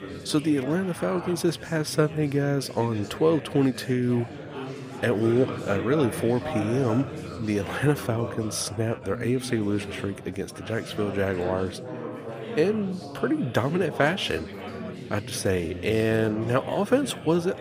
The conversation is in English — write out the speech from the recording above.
so the atlanta falcons this past sunday guys on 12-22 at uh, really 4 p.m the atlanta falcons snapped their afc illusion streak against the jacksonville jaguars in pretty dominant fashion. I'd to say, and now offense wasn't